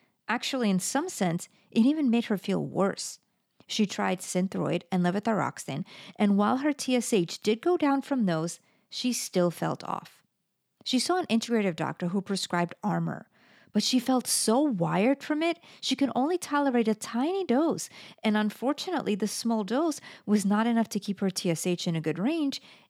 Actually, in some sense, it even made her feel worse. She tried Synthroid and levothyroxine, and while her TSH did go down from those, she still felt off. She saw an integrative doctor who prescribed ARMOR. But she felt so wired from it, she could only tolerate a tiny dose. And unfortunately, the small dose was not enough to keep her TSH in a good range,